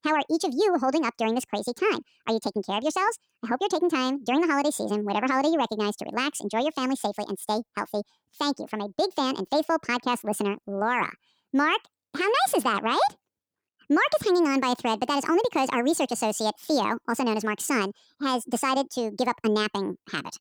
How are each of you holding up during this crazy time? Are you taking care of yourselves? I hope you're taking time during the holiday season, whatever holiday you recognize, to relax, enjoy your family safely, and stay healthy. Thank you. From a big fan and faithful podcast listener, Laura. Mark, how nice is that, right? Mark is hanging on by a thread, but that is only because our research associate Theo, also known as Mark's son, has decided to give up a napping habit